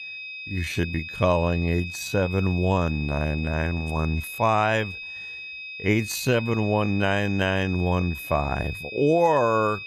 you should be calling 871 871-9915, 871-9915, or